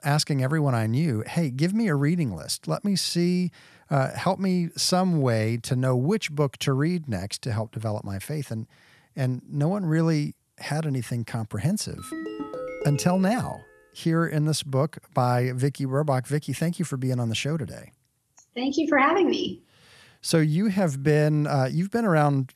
asking everyone I knew hey, give me a reading list. Let me see, uh, help me some way to know which book to read next to help develop my faith. And, and no one really had anything comprehensive until now, here in this book by Vicki Roebuck. Vicki, thank you for being on the show today. Thank you for having me. So you have been uh, you've been around